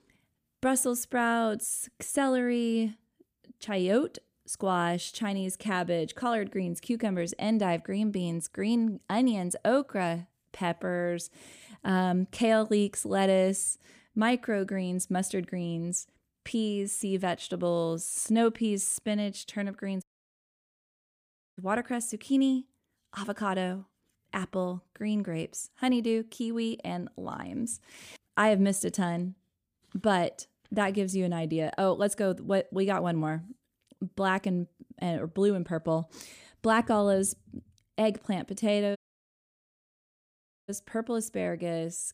Brussels sprouts, celery, chayote squash, Chinese cabbage, collard greens, cucumbers, endive, green beans, green onions, okra peppers, um, kale leeks, lettuce, micro greens, mustard greens, peas, sea vegetables, snow peas, spinach, turnip greens, watercress, zucchini, avocado apple, green grapes, honeydew, kiwi and limes. I have missed a ton, but that gives you an idea. Oh, let's go th- what we got one more. black and, and or blue and purple. Black olives, eggplant, potatoes, purple asparagus,